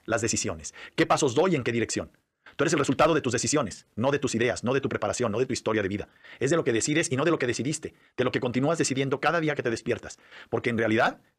las decisiones. ¿Qué pasos doy y en qué dirección? Tú eres el resultado de tus decisiones, no de tus ideas, no de tu preparación, no de tu historia de vida. Es de lo que decides y no de lo que decidiste, de lo que continúas decidiendo cada día que te despiertas. Porque en realidad